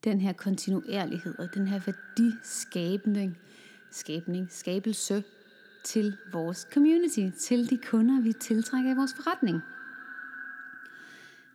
den her kontinuerlighed og den her værdiskabning, skabning, skabelse, til vores community. Til de kunder vi tiltrækker i vores forretning.